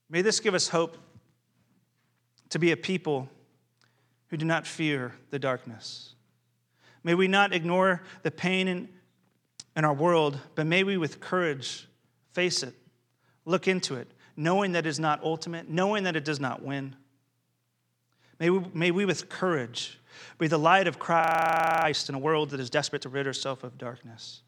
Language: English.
may this give us hope to be a people who do not fear the darkness. May we not ignore the pain in, in our world, but may we with courage face it, look into it, knowing that it is not ultimate, knowing that it does not win. May we, may we, with courage, be the light of Christ in a world that is desperate to rid herself of darkness,